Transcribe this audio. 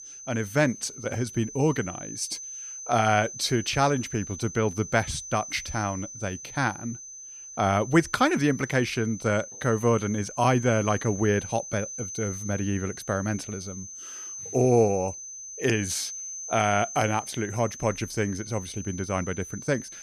an event that has been organized uh, to challenge people to build the best Dutch town they can. Uh, with kind of the implication that Covorden is either like a weird hotbed of, of medieval experimentalism or is uh, an absolute hodgepodge of things that's obviously been designed by different things.